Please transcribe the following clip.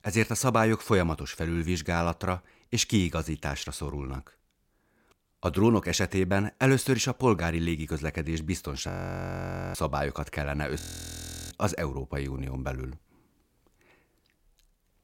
ezért a szabályok folyamatos felülvizsgálatra és kiigazításra szorulnak. A drónok esetében először is a polgári légiközlekedés biztonságára szabályokat kellene összehangolni az Európai Unión belül.